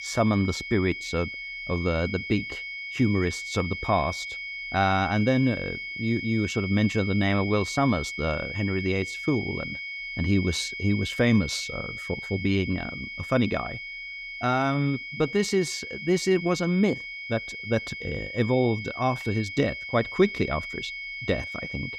summon the spirits of, of the, the big humorists of the past. Uh, and then uh, you, you sort of mentioned the name of Will Summers, the Henry VIII's fool, and, and he was, he was famous uh, for, for being um, a funny guy. Um, but this is this. It was a myth that that uh, evolved after his death, quite quickly after his death, I think.